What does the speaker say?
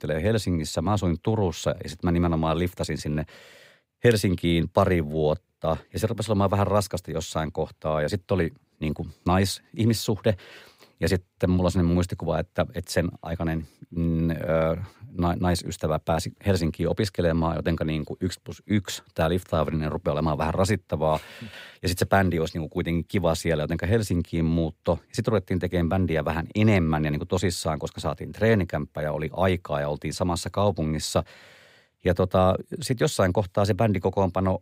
Helsingissä. Mä asuin Turussa ja sitten mä nimenomaan liftasin sinne Helsinkiin pari vuotta. Ja se rupesi olemaan vähän raskasti jossain kohtaa. Ja sitten oli niin kuin Ja sitten mulla on sellainen muistikuva, että, että sen aikainen mm, ö, naisystävä pääsi Helsinkiin opiskelemaan jotenkin niin yksi plus yksi. Tämä Liftaverinen rupeaa olemaan vähän rasittavaa. Ja sitten se bändi olisi niin kuitenkin kiva siellä, jotenkin Helsinkiin muutto. Sitten ruvettiin tekemään bändiä vähän enemmän ja niin kuin tosissaan, koska saatiin treenikämppä ja oli aikaa ja oltiin samassa kaupungissa. Ja tota, sitten jossain kohtaa se bändi